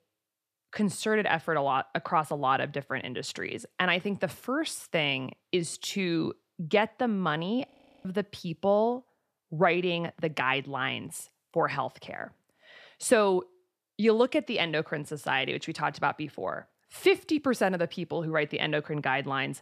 concerted effort a lot across a lot of different industries. And I think the first thing is to get the money of the people writing the guidelines for healthcare. So you look at the endocrine society, which we talked about before. 50% of the people who write the endocrine guidelines